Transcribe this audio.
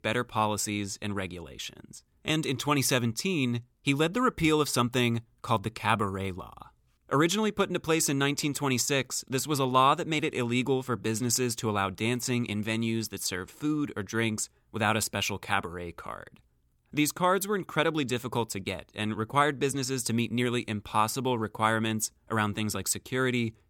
better policies and regulations. And in 2017, he led the repeal of something called the Cabaret Law. Originally put into place in 1926, this was a law that made it illegal for businesses to allow dancing in venues that serve food or drinks without a special cabaret card. These cards were incredibly difficult to get and required businesses to meet nearly impossible requirements around things like security